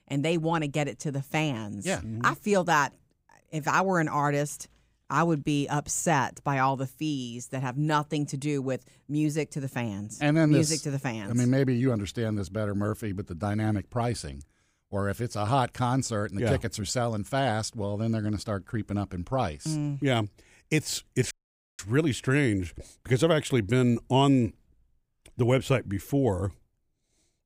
and they want to get it to the fans. Yeah. I feel that if I were an artist. I would be upset by all the fees that have nothing to do with music to the fans and then music this, to the fans. I mean, maybe you understand this better, Murphy, but the dynamic pricing, or if it's a hot concert and the yeah. tickets are selling fast, well, then they're going to start creeping up in price. Mm. Yeah, it's it's really strange because I've actually been on the website before. And